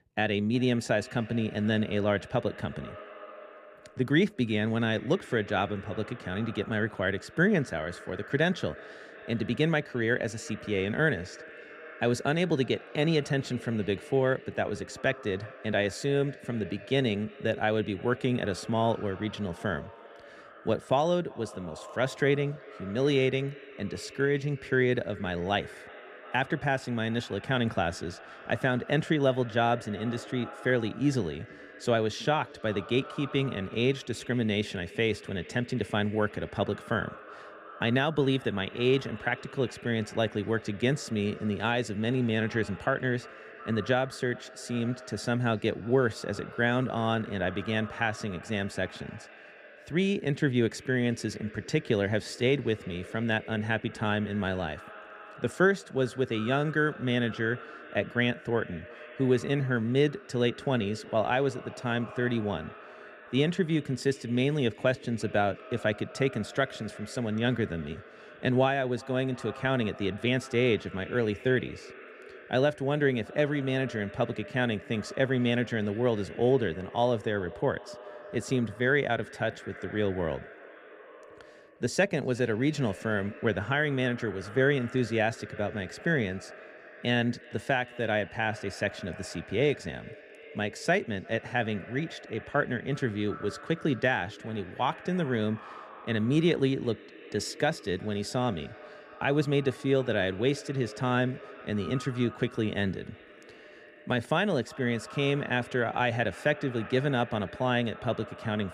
at a medium sized company, and then a large public company. The grief began when I looked for a job in public accounting to get my required experience hours for the credential and to begin my career as a CPA in earnest. I was unable to get any attention from the big four, but that was expected, and I assumed from the beginning that I would be working at a small or regional firm. What followed was the most frustrating, humiliating, and discouraging period of my life. After passing my initial accounting classes, I found entry level jobs in industry fairly easily, so I was shocked by the gatekeeping and age discrimination I faced when attempting to find work at a public firm. I now believe that my age and practical experience likely worked against me in the eyes of many managers and partners, and the job search seemed to somehow get worse as it ground on and I began passing exam sections. Three interview experiences in particular have stayed with me from that unhappy time in my life. The first was with a younger manager at Grant Thornton, who was in her mid to late 20s, while I was at the time 31. The interview consisted mainly of questions about if I could take instructions from someone younger than me and why I was going into accounting at the advanced age of my early 30s. I left wondering if every manager in public accounting thinks every manager in the world is older than all of their reports. It seemed very out of touch with the real world. The second was at a regional firm where the hiring manager was very enthusiastic about my experience and the fact that I had passed a section of the CPA exam. My excitement at having reached a partner interview was quickly dashed when he walked in the room and immediately looked disgusted when he saw me. I was made to feel that I had wasted his time, and the interview quickly ended. My final experience came after I had effectively given up on applying at public accounting